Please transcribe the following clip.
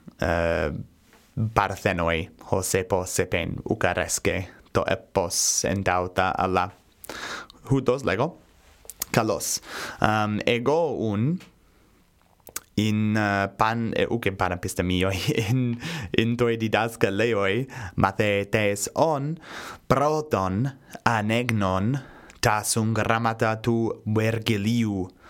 parthenoi uh, ho se po se to epos po sen dauta alla hu dos lego kalos um ego un in uh, pan e eh, uh, uken in, in in toi di leoi mate on proton anegnon tasum grammata tu vergiliu